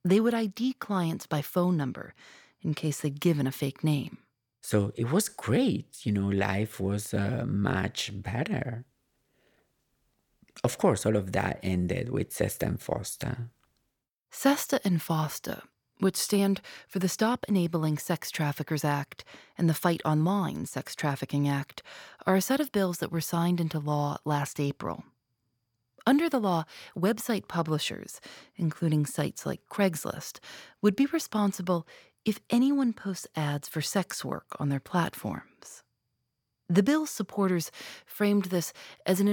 They would ID clients by phone number in case they'd given a fake name. So it was great, you know. Life was uh, much better. Of course, all of that ended with System Foster. SESTA and FOSTA, which stand for the Stop Enabling Sex Traffickers Act and the Fight Online Sex Trafficking Act, are a set of bills that were signed into law last April. Under the law, website publishers, including sites like Craigslist, would be responsible if anyone posts ads for sex work on their platforms. The bill's supporters framed this as an